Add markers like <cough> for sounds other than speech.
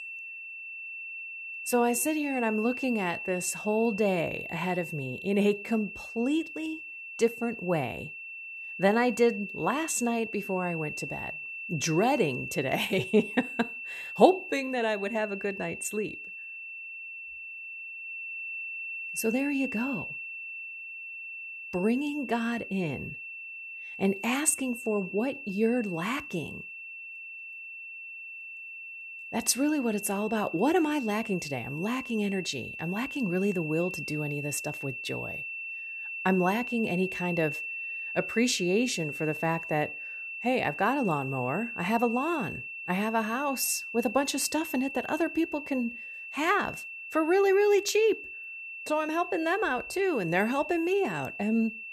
So I sit here and I'm looking at this whole day ahead of me in a completely different way than I did last night before I went to bed, dreading today, <laughs> hoping that I would have a good night's sleep. So there you go, bringing God in. And asking for what you're lacking. That's really what it's all about. What am I lacking today? I'm lacking energy. I'm lacking really the will to do any of this stuff with joy. I'm lacking any kind of appreciation for the fact that, hey, I've got a lawnmower. I have a lawn. I have a house with a bunch of stuff in it that other people can have for really, really cheap. So I'm helping them out too, and they're helping me out. And